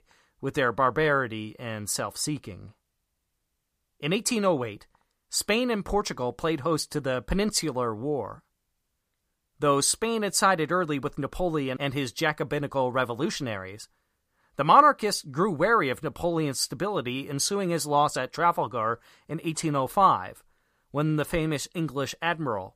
with their barbarity and self seeking. In 1808, Spain and Portugal played host to the Peninsular War. Though Spain had sided early with Napoleon and his Jacobinical revolutionaries, the monarchists grew wary of Napoleon's stability, ensuing his loss at Trafalgar in 1805, when the famous English admiral,